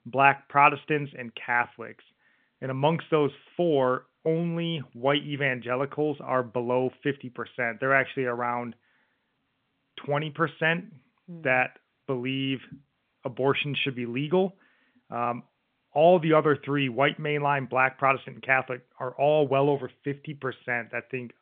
black Protestants, and Catholics. And amongst those four, only white evangelicals are below 50%. They're actually around 20% mm. that believe abortion should be legal. Um, all the other three, white mainline, black Protestant, and Catholic, are all well over 50% that think